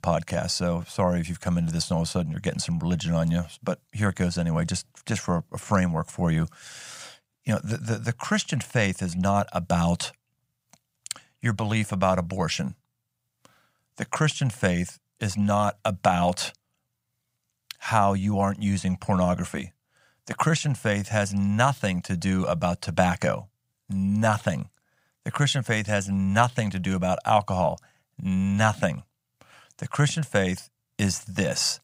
podcast, so sorry if you've come into this and all of a sudden you're getting some religion on you. But here it goes anyway, just just for a framework for you. You know, the the, the Christian faith is not about. Your belief about abortion. The Christian faith is not about how you aren't using pornography. The Christian faith has nothing to do about tobacco. Nothing. The Christian faith has nothing to do about alcohol. Nothing. The Christian faith is this